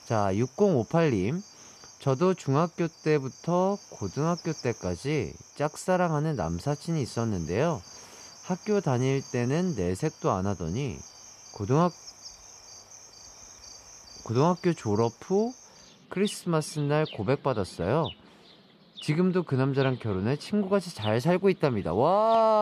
자, 6058님. 저도 중학교 때부터 고등학교 때까지 짝사랑하는 남사친이 있었는데요. 학교 다닐 때는 내색도 안 하더니, 고등학, 고등학교 졸업 후, 크리스마스 날 고백받았어요. 지금도 그 남자랑 결혼해 친구같이 잘 살고 있답니다. 와!